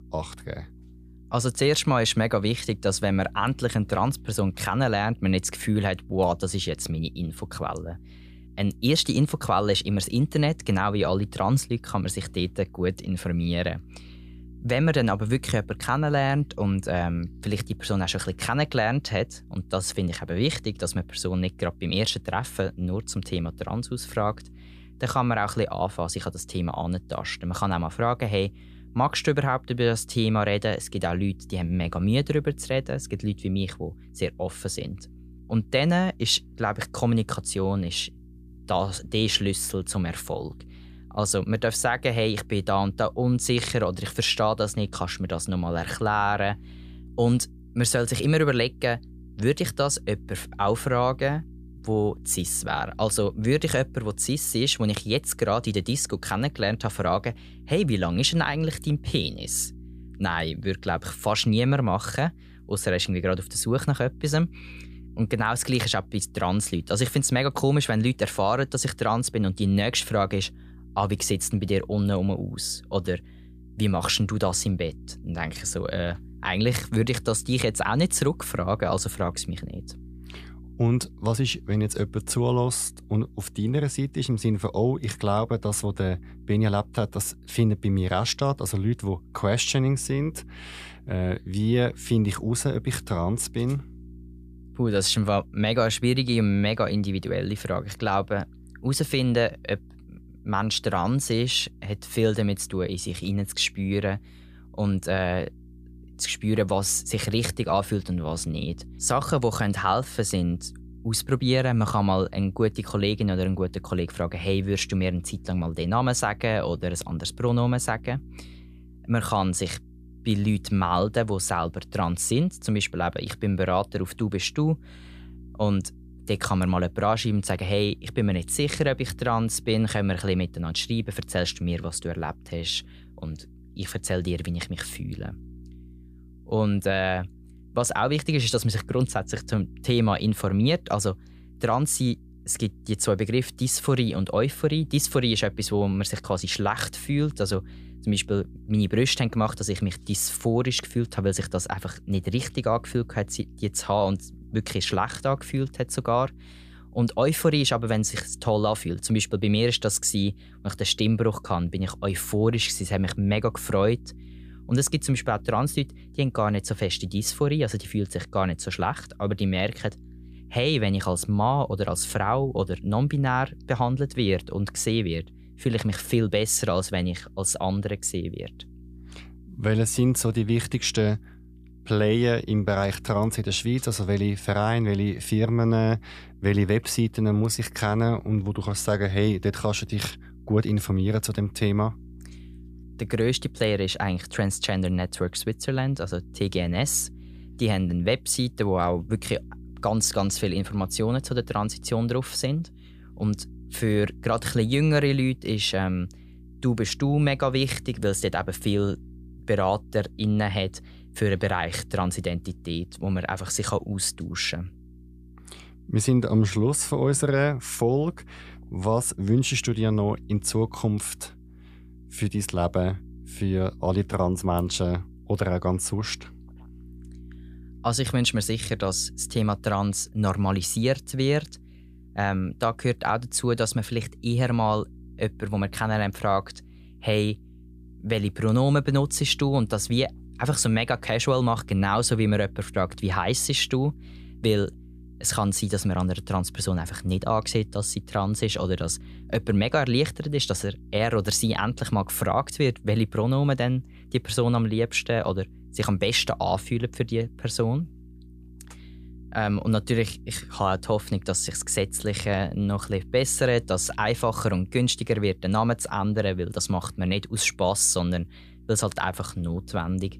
Also, zuerst mal ist es mega wichtig, dass, wenn man endlich eine Transperson Person kennenlernt, man nicht das Gefühl hat, wow, das ist jetzt meine Infoquelle. Eine erste Infoquelle ist immer das Internet. Genau wie alle Leute kann man sich dort gut informieren. Wenn man dann aber wirklich jemanden kennenlernt und ähm, vielleicht die Person auch schon ein bisschen kennengelernt hat, und das finde ich eben wichtig, dass man die Person nicht gerade beim ersten Treffen nur zum Thema Trans ausfragt, dann kann man auch ein bisschen anfangen, sich an das Thema anzutasten. Man kann auch mal fragen «Hey, magst du überhaupt über das Thema reden?» Es gibt auch Leute, die haben mega Mühe darüber zu reden, es gibt Leute wie mich, die sehr offen sind. Und dann ist, glaube ich, die Kommunikation der Schlüssel zum Erfolg. Also, man darf sagen, hey, ich bin da und da unsicher oder ich verstehe das nicht. Kannst du mir das nochmal erklären? Und man soll sich immer überlegen, würde ich das auch auffragen, wo cis wäre? Also würde ich jemanden, wo cis ist, wo ich jetzt gerade in der Disco kennengelernt habe, fragen, hey, wie lange ist denn eigentlich dein Penis? Nein, würde glaube ich fast niemand machen, außer er ist gerade auf der Suche nach etwas. Und genau das gleiche ist auch bei trans Also ich finde es mega komisch, wenn Leute erfahren, dass ich trans bin und die nächste Frage ist. «Ah, wie sieht es denn bei dir unten um aus?» oder «Wie machst du das im Bett?» Dann denke so, äh, eigentlich würde ich das dich jetzt auch nicht zurückfragen, also frag es mich nicht. Und was ist, wenn jetzt jemand zuhört und auf deiner Seite ist, im Sinne von «Oh, ich glaube, das, was der Benja erlebt hat, das findet bei mir auch statt», also Leute, die questioning sind, äh, wie finde ich raus, ob ich trans bin? Puh, das ist eine mega schwierige und mega individuelle Frage. Ich glaube, herausfinden, ob Mensch trans ist, hat viel damit zu tun, in sich zu spüren und äh, zu spüren, was sich richtig anfühlt und was nicht. Sachen, die helfen können, sind ausprobieren. Man kann mal eine gute Kollegin oder einen guten Kollegen fragen, hey, würdest du mir eine Zeit lang mal den Namen sagen oder ein anderes Pronomen sagen? Man kann sich bei Leuten melden, die selber trans sind. Zum Beispiel, eben, ich bin Berater, auf du bist du. Und kann man mal ein paar und sagen Hey ich bin mir nicht sicher ob ich trans bin können wir ein miteinander schreiben erzählst du mir was du erlebt hast und ich erzähle dir wie ich mich fühle und äh, was auch wichtig ist ist dass man sich grundsätzlich zum Thema informiert also transi es gibt jetzt zwei so Begriffe Dysphorie und Euphorie Dysphorie ist etwas wo man sich quasi schlecht fühlt also zum Beispiel, meine Brüste haben gemacht, dass ich mich dysphorisch gefühlt habe, weil sich das einfach nicht richtig angefühlt hat, sie zu haben und wirklich schlecht angefühlt hat sogar. Und Euphorie ist aber, wenn es sich toll anfühlt. Zum Beispiel, bei mir war das, wenn ich den Stimmbruch kann, bin ich euphorisch sie haben mich mega gefreut. Und es gibt zum Beispiel auch trans die haben gar nicht so feste Dysphorie, also die fühlen sich gar nicht so schlecht, aber die merken, hey, wenn ich als Mann oder als Frau oder non-binär behandelt wird und gesehen wird fühle ich mich viel besser als wenn ich als andere gesehen wird. Welche sind so die wichtigsten Player im Bereich Trans in der Schweiz? Also welche Vereine, welche Firmen, welche Webseiten muss ich kennen und wo du sagen kannst sagen, hey, dort kannst du dich gut informieren zu dem Thema? Der größte Player ist eigentlich Transgender Network Switzerland, also TGNS. Die haben eine Webseite, wo auch wirklich ganz, ganz viele Informationen zu der Transition drauf sind und für gerade jüngere Leute ist ähm, du bist du mega wichtig, weil es dort viele Berater inne hat für den Bereich Transidentität, wo man einfach sich austauschen kann. Wir sind am Schluss vo unserer Folge. Was wünschst du dir noch in Zukunft für dein Leben, für alle Transmenschen oder auch ganz sonst? Also ich wünsche mir sicher, dass das Thema trans normalisiert wird. Ähm, da gehört auch dazu, dass man vielleicht eher mal jemanden, wo man kennenlernt, fragt, hey, welche Pronomen benutzt du? Und dass wir einfach so mega casual macht, genauso wie man jemanden fragt, wie heißisch du? Will es kann sein, dass man andere Person einfach nicht ansieht, dass sie trans ist oder dass öpper mega erleichtert ist, dass er, er oder sie endlich mal gefragt wird, welche Pronomen denn die Person am liebsten oder sich am besten anfühlt für die Person. Um, und natürlich ich habe ich die Hoffnung, dass sich das Gesetzliche noch etwas bessert, dass es einfacher und günstiger wird, den Namen zu ändern, weil das macht man nicht aus Spass, sondern weil es halt einfach notwendig